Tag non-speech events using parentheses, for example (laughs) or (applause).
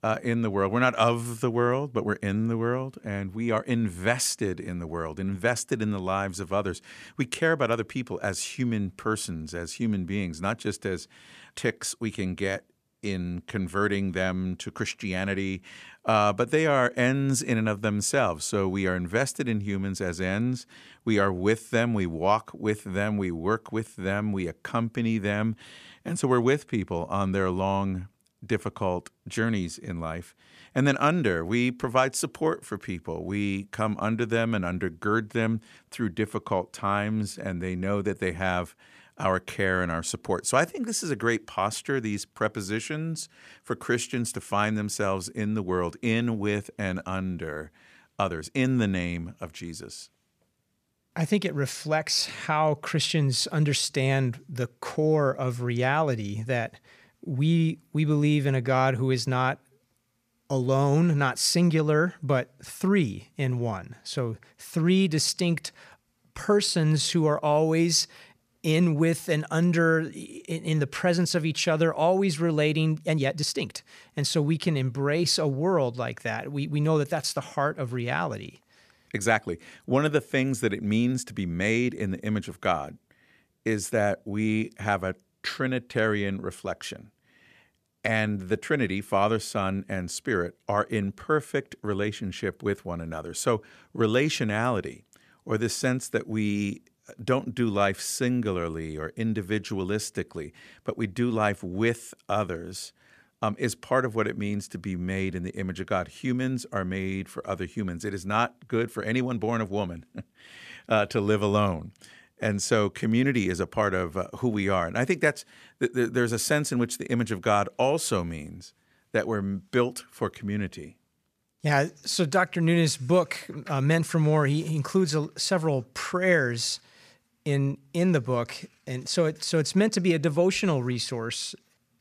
Uh, in the world we're not of the world but we're in the world and we are invested in the world invested in the lives of others we care about other people as human persons as human beings not just as ticks we can get in converting them to christianity uh, but they are ends in and of themselves so we are invested in humans as ends we are with them we walk with them we work with them we accompany them and so we're with people on their long Difficult journeys in life. And then, under, we provide support for people. We come under them and undergird them through difficult times, and they know that they have our care and our support. So, I think this is a great posture, these prepositions for Christians to find themselves in the world, in, with, and under others, in the name of Jesus. I think it reflects how Christians understand the core of reality that we we believe in a God who is not alone not singular but three in one so three distinct persons who are always in with and under in, in the presence of each other always relating and yet distinct and so we can embrace a world like that we, we know that that's the heart of reality exactly one of the things that it means to be made in the image of God is that we have a Trinitarian reflection. And the Trinity, Father, Son, and Spirit, are in perfect relationship with one another. So, relationality, or the sense that we don't do life singularly or individualistically, but we do life with others, um, is part of what it means to be made in the image of God. Humans are made for other humans. It is not good for anyone born of woman (laughs) uh, to live alone. And so, community is a part of uh, who we are, and I think that's th- th- there's a sense in which the image of God also means that we're built for community. Yeah. So, Dr. Nunez's book, uh, "Meant for More," he includes a- several prayers in in the book, and so it- so it's meant to be a devotional resource.